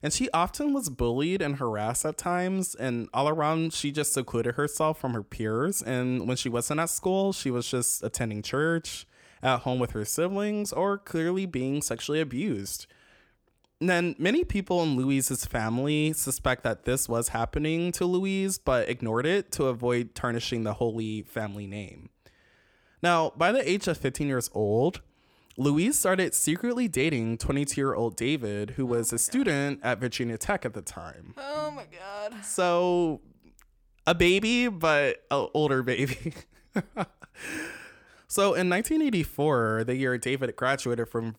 and she often was bullied and harassed at times. And all around, she just secluded herself from her peers. And when she wasn't at school, she was just attending church, at home with her siblings, or clearly being sexually abused. And then, many people in Louise's family suspect that this was happening to Louise, but ignored it to avoid tarnishing the holy family name. Now, by the age of 15 years old, Louise started secretly dating 22 year old David, who was oh a God. student at Virginia Tech at the time. Oh my God. So, a baby, but an older baby. so, in 1984, the year David graduated from